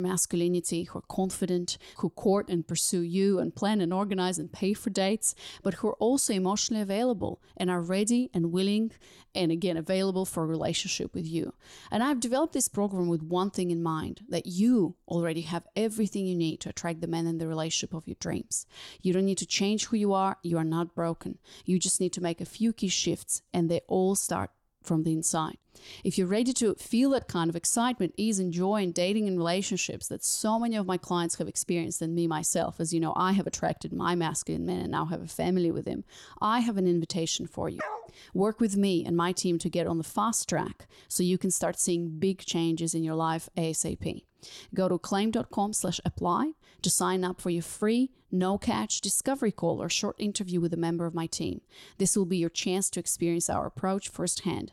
masculinity, who are confident, who court and pursue you, and plan and organize and pay for dates, but who are also emotionally available and are ready and willing and, again, available for. A Relationship with you. And I've developed this program with one thing in mind that you already have everything you need to attract the man in the relationship of your dreams. You don't need to change who you are. You are not broken. You just need to make a few key shifts, and they all start from the inside. If you're ready to feel that kind of excitement, ease, and joy in dating and relationships that so many of my clients have experienced, and me myself, as you know, I have attracted my masculine men and now have a family with him. I have an invitation for you. Work with me and my team to get on the fast track so you can start seeing big changes in your life, ASAP. Go to claim.com apply to sign up for your free no-catch discovery call or short interview with a member of my team. This will be your chance to experience our approach firsthand